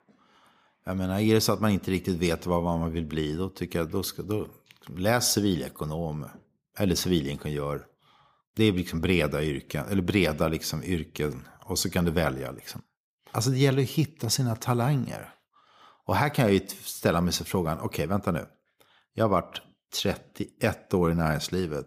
Jag menar, är det så att man inte riktigt vet vad man vill bli, då tycker jag att då ska, då läs civilekonom eller civilingenjör. Det är liksom breda, yrken, eller breda liksom yrken och så kan du välja. Liksom. Alltså, det gäller att hitta sina sina talanger. Och här kan jag ju ställa mig sig frågan, okej, okay, vänta nu. Jag har varit 31 år i